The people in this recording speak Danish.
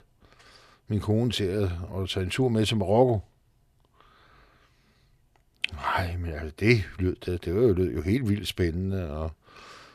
min kone til at tage en tur med til Marokko. Nej, men det lyder det jo, jo helt vildt spændende. og